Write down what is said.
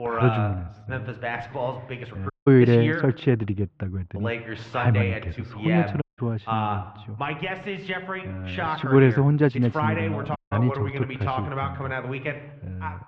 바로 주문했어요. 에, 토요일에 설치해드리겠다고 했더니, 할머니께서 소녀처럼 좋아하시는 거 있죠. 에, 시골에서 혼자 지내시느라 많이 적적하실 텐데, 에,